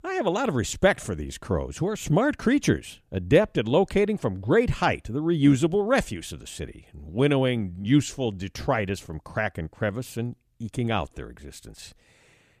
i have a lot of respect for these crows who are smart creatures adept at locating from great height the reusable refuse of the city and winnowing useful detritus from crack and crevice and eking out their existence